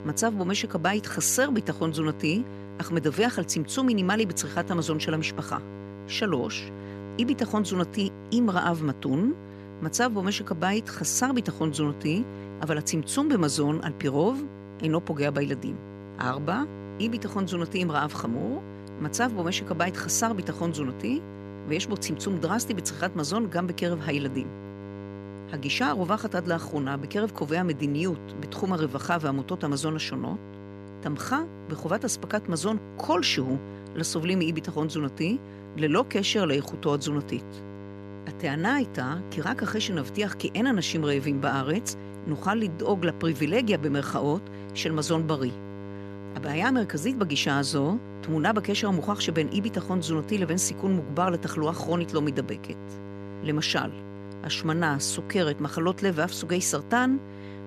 מצב בו משק הבית חסר ביטחון תזונתי, אך מדווח על צמצום מינימלי בצריכת המזון של המשפחה. 3. אי-ביטחון תזונתי עם רעב מתון, מצב בו משק הבית חסר ביטחון תזונתי, אבל הצמצום במזון, על פי רוב, אינו פוגע בילדים. ארבע, אי ביטחון תזונתי עם רעב חמור, מצב בו משק הבית חסר ביטחון תזונתי, ויש בו צמצום דרסטי בצריכת מזון גם בקרב הילדים. הגישה הרווחת עד לאחרונה בקרב קובעי המדיניות בתחום הרווחה ועמותות המזון השונות, תמכה בחובת אספקת מזון כלשהו לסובלים מאי ביטחון תזונתי, ללא קשר לאיכותו התזונתית. הטענה הייתה כי רק אחרי שנבטיח כי אין אנשים רעבים בארץ, נוכל לדאוג לפריבילגיה במרכאות של מזון בריא. הבעיה המרכזית בגישה הזו, טמונה בקשר המוכח שבין אי ביטחון תזונתי לבין סיכון מוגבר לתחלואה כרונית לא מידבקת. למשל, השמנה, סוכרת, מחלות לב ואף סוגי סרטן,